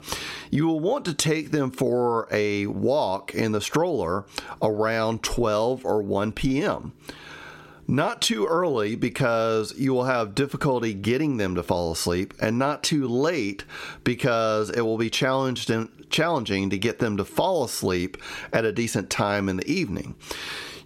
you will want to take them for a walk in the stroller around 12 or 1 p.m. Not too early because you will have difficulty getting them to fall asleep, and not too late because it will be challenged and challenging to get them to fall asleep at a decent time in the evening.